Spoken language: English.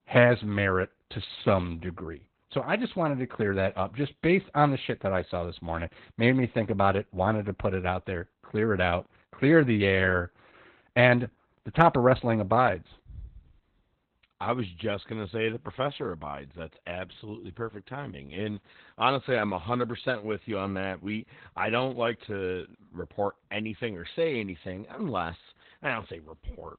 has merit to some degree so I just wanted to clear that up, just based on the shit that I saw this morning, made me think about it. Wanted to put it out there, clear it out, clear the air, and the top of wrestling abides. I was just gonna say the professor abides. That's absolutely perfect timing. And honestly, I'm hundred percent with you on that. We I don't like to report anything or say anything unless and I don't say report